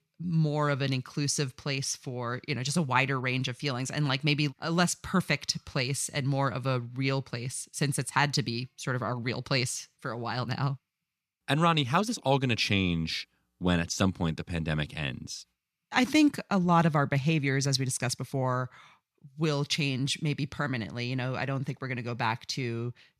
more of an inclusive place for, you know, just a wider range of feelings and like maybe a less perfect place and more of a real place since it's had to be sort of our real place for a while now. And Ronnie, how's this all going to change when at some point the pandemic ends? I think a lot of our behaviors as we discussed before will change maybe permanently you know i don't think we're going to go back to